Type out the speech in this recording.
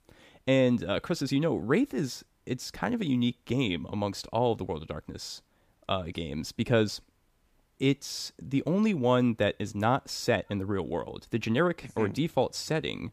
and uh, chris as you know wraith is it's kind of a unique game amongst all of the world of darkness uh, games because it's the only one that is not set in the real world the generic okay. or default setting